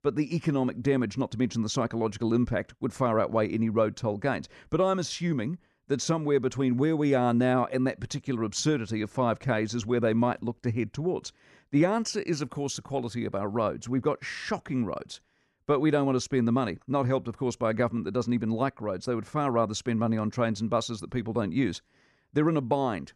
But the economic damage, not to mention the psychological impact, would far outweigh any road toll gains. But I'm assuming that somewhere between where we are now and that particular absurdity of 5Ks is where they might look to head towards. The answer is, of course, the quality of our roads. We've got shocking roads. But we don't want to spend the money. Not helped, of course, by a government that doesn't even like roads. They would far rather spend money on trains and buses that people don't use. They're in a bind